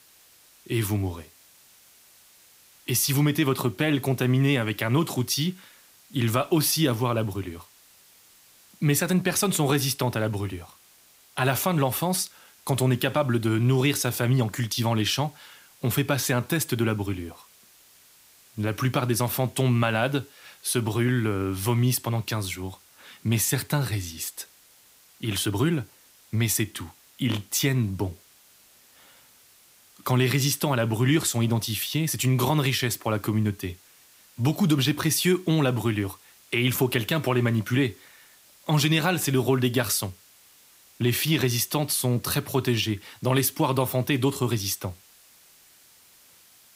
et vous mourrez. Et si vous mettez votre pelle contaminée avec un autre outil, il va aussi avoir la brûlure. Mais certaines personnes sont résistantes à la brûlure. À la fin de l'enfance, quand on est capable de nourrir sa famille en cultivant les champs, on fait passer un test de la brûlure. La plupart des enfants tombent malades, se brûlent, vomissent pendant 15 jours. Mais certains résistent. Ils se brûlent, mais c'est tout. Ils tiennent bon. Quand les résistants à la brûlure sont identifiés, c'est une grande richesse pour la communauté. Beaucoup d'objets précieux ont la brûlure, et il faut quelqu'un pour les manipuler. En général, c'est le rôle des garçons. Les filles résistantes sont très protégées, dans l'espoir d'enfanter d'autres résistants.